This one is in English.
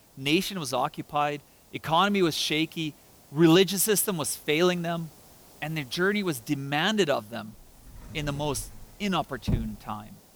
nation was occupied, economy was shaky, religious system was failing them, and their journey was demanded of them in the most inopportune time.